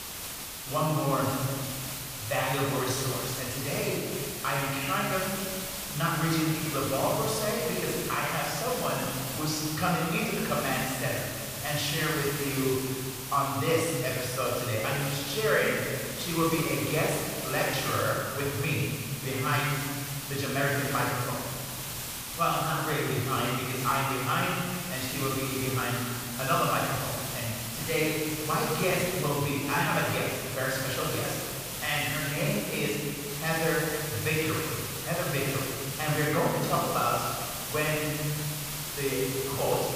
one more valuable resource. And today I am kind of not reaching into the vault per se because I have someone who's coming into the command center and sharing with you on this episode today. I am sharing, she will be a guest lecturer with me behind the Jamaican microphone. Well, not really behind because I am behind and she will be behind. Another microphone. And today, my guest will be, I have a guest, a very special guest, and her name is Heather Vickery. Heather Vickery. And we're going to talk about when the quote,